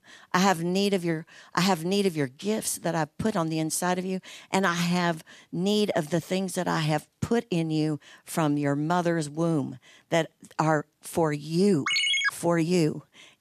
i have need of your i have need of your gifts that i put on the inside of you and i have need of the things that i have put in you from your mother's womb that are for you for you